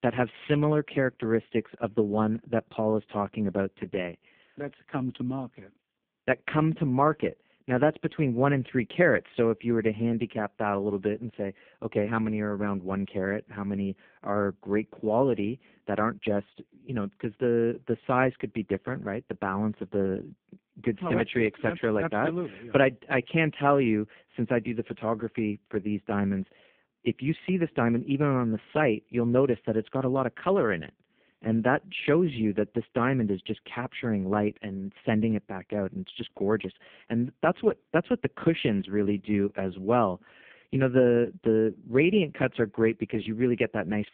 that have similar characteristics of the one that Paul is talking about today. That's come to market. That come to market. Now that's between one and three carats. So if you were to handicap that a little bit and say, okay, how many are around one carat? How many are great quality that aren't just you know because the the size could be different right the balance of the good oh, symmetry abs- etc abs- like abs- that Absolutely, yeah. but i i can tell you since i do the photography for these diamonds if you see this diamond even on the site you'll notice that it's got a lot of color in it and that shows you that this diamond is just capturing light and sending it back out. And it's just gorgeous. And that's what, that's what the cushions really do as well. You know, the, the radiant cuts are great because you really get that nice